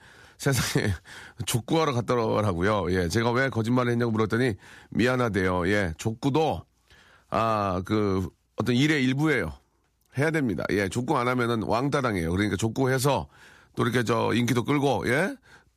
세상에 족구하러 갔더라고요. 예, 제가 왜 거짓말했냐고 을 물었더니 미안하대요. 예, 족구도 아, 그 어떤 일의 일부예요. 해야 됩니다. 예, 족구 안 하면은 왕따당해요. 그러니까 족구해서 또 이렇게 저 인기도 끌고 예?